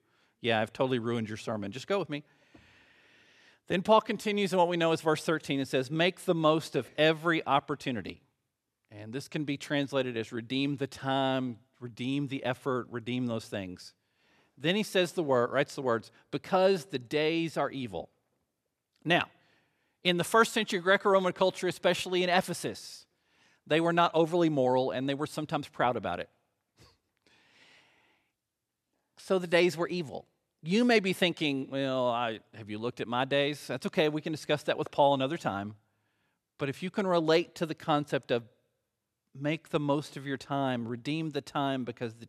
yeah i've totally ruined your sermon just go with me then paul continues in what we know is verse 13 it says make the most of every opportunity and this can be translated as redeem the time redeem the effort redeem those things then he says the word, writes the words, "Because the days are evil." Now, in the first century Greco-Roman culture, especially in Ephesus, they were not overly moral, and they were sometimes proud about it. so the days were evil. You may be thinking, "Well, I, have you looked at my days? That's OK. We can discuss that with Paul another time. But if you can relate to the concept of "make the most of your time, redeem the time because